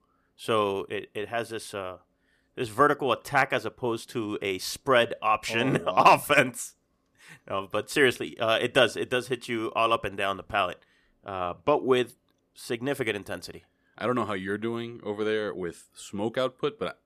So it, it has this uh this vertical attack as opposed to a spread option oh, wow. offense. No, but seriously, uh, it does it does hit you all up and down the palate, uh, but with significant intensity. I don't know how you're doing over there with smoke output, but